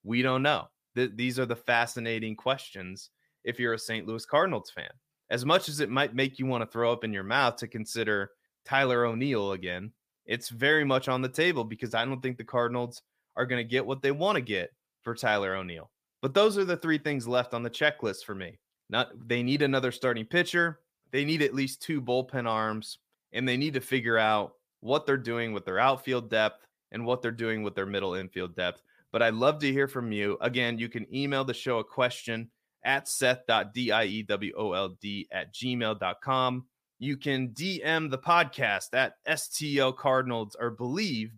We don't know. These are the fascinating questions. If you're a St. Louis Cardinals fan, as much as it might make you want to throw up in your mouth to consider Tyler O'Neill again, it's very much on the table because I don't think the Cardinals are going to get what they want to get for Tyler O'Neill. But those are the three things left on the checklist for me. Not they need another starting pitcher, they need at least two bullpen arms, and they need to figure out what they're doing with their outfield depth and what they're doing with their middle infield depth. But I'd love to hear from you. Again, you can email the show a question at Seth.di at Gmail.com. You can DM the podcast at S T L Cardinals or believe